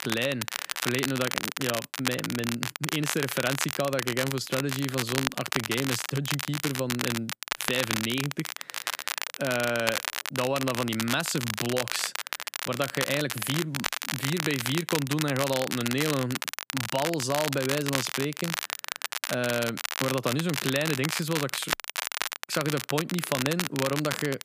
klein. Verleden, hoe dat ik ja, mijn, mijn enige referentie kou, dat ik ken voor strategy van zo'n achtergame is Dungeon Keeper van in 95. Uh, dat waren dan van die massive blocks waar dat je eigenlijk 4x4 vier, vier vier kon doen en je had al een hele balzaal bij wijze van spreken. Uh, waar dat dan nu zo'n kleine dingetjes zoals ik ik ik zag er point niet van in waarom, dat je,